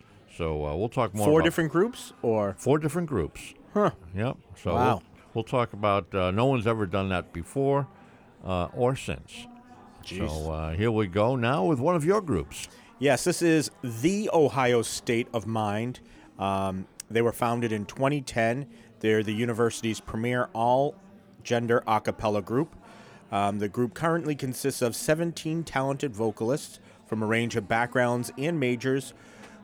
So, uh, we'll talk more four about Four different groups or four different groups? Huh. Yep. So, wow. we'll, we'll talk about uh, no one's ever done that before uh, or since. Jeez. So, uh, here we go now with one of your groups. Yes, this is The Ohio State of Mind. Um, they were founded in 2010. They're the university's premier all gender a cappella group. Um, the group currently consists of 17 talented vocalists from a range of backgrounds and majors